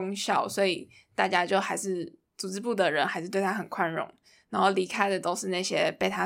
效，所以大家就还是。组织部的人还是对他很宽容，然后离开的都是那些被他